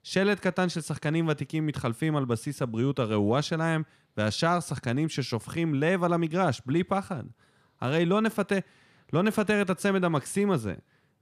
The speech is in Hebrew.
שלט קטן של שחקנים ותיקים מתחלפים על בסיס הבריאות הרעועה שלהם, והשאר שחקנים ששופכים לב על המגרש בלי פחד. הרי לא נפטר... לא נפטר את הצמד המקסים הזה.